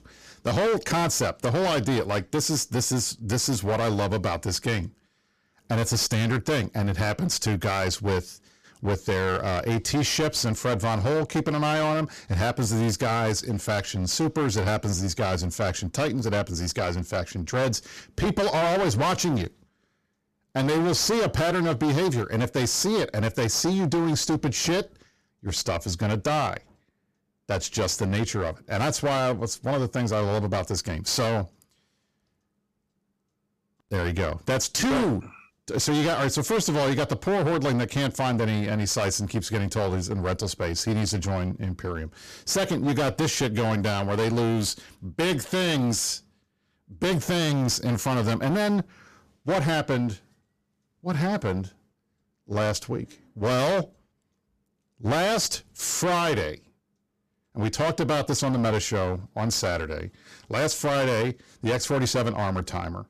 the whole concept the whole idea like this is this is this is what I love about this game. And it's a standard thing, and it happens to guys with with their uh, AT ships and Fred von Hol keeping an eye on them. It happens to these guys in faction supers. It happens to these guys in faction titans. It happens to these guys in faction dreads. People are always watching you, and they will see a pattern of behavior. And if they see it, and if they see you doing stupid shit, your stuff is going to die. That's just the nature of it, and that's why I, it's one of the things I love about this game. So, there you go. That's two. Right. So you got all right, so first of all, you got the poor hoardling that can't find any any sites and keeps getting told he's in rental space. He needs to join Imperium. Second, you got this shit going down where they lose big things, big things in front of them. And then what happened? What happened last week? Well, last Friday, and we talked about this on the meta show on Saturday. Last Friday, the X47 armor timer,